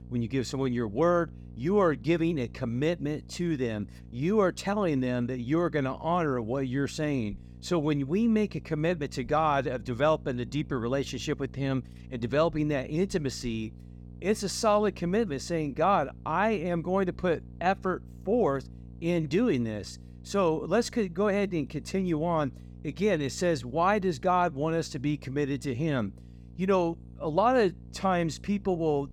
when you give someone your word, you are giving a commitment to them. You are telling them that you're going to honor what you're saying. So when we make a commitment to God of developing a deeper relationship with Him and developing that intimacy, it's a solid commitment saying, God, I am going to put effort forth in doing this. So let's go ahead and continue on. Again, it says, Why does God want us to be committed to Him? You know, a lot of times people will